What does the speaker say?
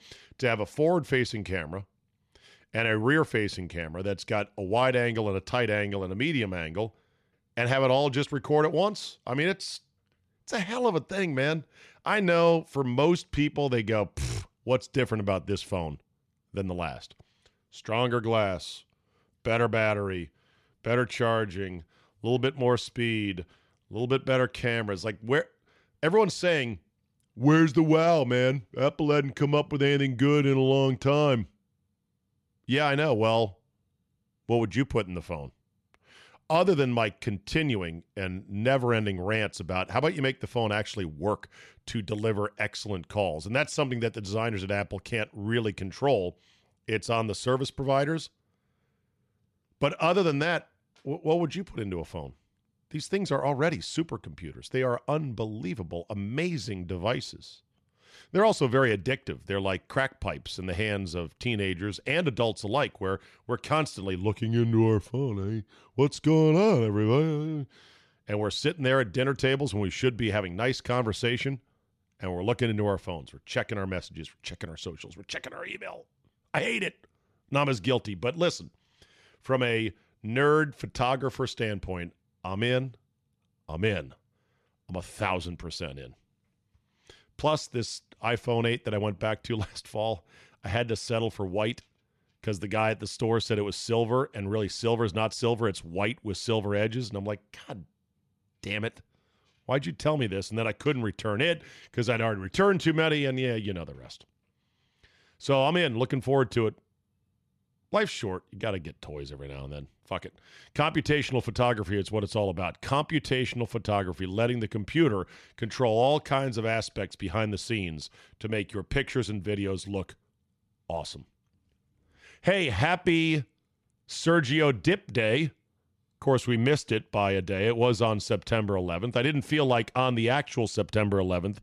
to have a forward-facing camera and a rear-facing camera that's got a wide angle and a tight angle and a medium angle and have it all just record at once. I mean, it's it's a hell of a thing, man. I know for most people they go, "What's different about this phone than the last?" Stronger glass. Better battery, better charging, a little bit more speed, a little bit better cameras. Like, where everyone's saying, where's the wow, man? Apple hadn't come up with anything good in a long time. Yeah, I know. Well, what would you put in the phone? Other than my continuing and never ending rants about how about you make the phone actually work to deliver excellent calls? And that's something that the designers at Apple can't really control. It's on the service providers. But other than that, what would you put into a phone? These things are already supercomputers. They are unbelievable, amazing devices. They're also very addictive. They're like crack pipes in the hands of teenagers and adults alike where we're constantly looking into our phone. Eh? What's going on, everybody? And we're sitting there at dinner tables when we should be having nice conversation and we're looking into our phones. We're checking our messages. We're checking our socials. We're checking our email. I hate it. Nama's guilty, but listen. From a nerd photographer standpoint, I'm in. I'm in. I'm a thousand percent in. Plus, this iPhone 8 that I went back to last fall, I had to settle for white because the guy at the store said it was silver. And really, silver is not silver, it's white with silver edges. And I'm like, God damn it. Why'd you tell me this? And then I couldn't return it because I'd already returned too many. And yeah, you know the rest. So I'm in, looking forward to it. Life's short. You got to get toys every now and then. Fuck it. Computational photography is what it's all about. Computational photography, letting the computer control all kinds of aspects behind the scenes to make your pictures and videos look awesome. Hey, happy Sergio Dip Day. Of course, we missed it by a day. It was on September 11th. I didn't feel like on the actual September 11th,